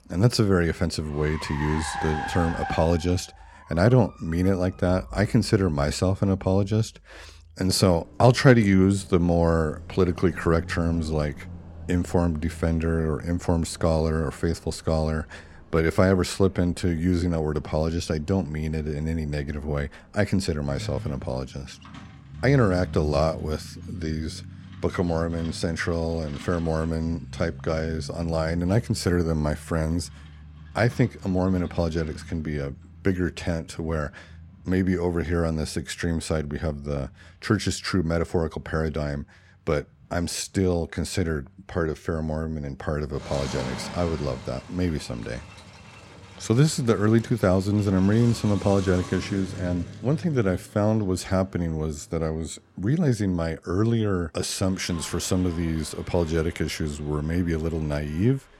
and that's a very offensive way to use the term apologist. And I don't mean it like that. I consider myself an apologist. And so I'll try to use the more politically correct terms like informed defender or informed scholar or faithful scholar. But if I ever slip into using that word apologist, I don't mean it in any negative way. I consider myself an apologist. I interact a lot with these Book of Mormon Central and Fair Mormon type guys online, and I consider them my friends. I think a Mormon apologetics can be a Bigger tent to where maybe over here on this extreme side we have the church's true metaphorical paradigm, but I'm still considered part of fair Mormon and part of apologetics. I would love that maybe someday. So, this is the early 2000s, and I'm reading some apologetic issues. And one thing that I found was happening was that I was realizing my earlier assumptions for some of these apologetic issues were maybe a little naive.